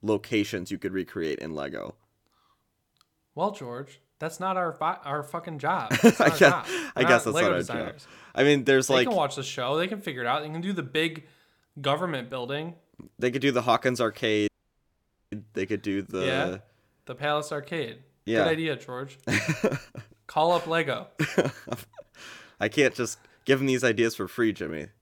locations you could recreate in Lego. Well, George. That's not our fu- our fucking job. I guess that's not I our, guess, job. I not our, that's not our job. I mean, there's they like they can watch the show. They can figure it out. They can do the big government building. They could do the Hawkins Arcade. They could do the the Palace Arcade. Yeah, good idea, George. Call up Lego. I can't just give them these ideas for free, Jimmy.